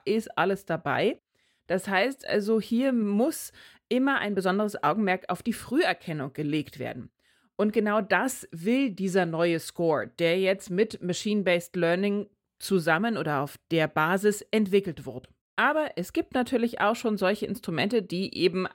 ist alles dabei. Das heißt, also hier muss immer ein besonderes Augenmerk auf die Früherkennung gelegt werden. Und genau das will dieser neue Score, der jetzt mit Machine-Based Learning zusammen oder auf der Basis entwickelt wurde. Aber es gibt natürlich auch schon solche Instrumente, die eben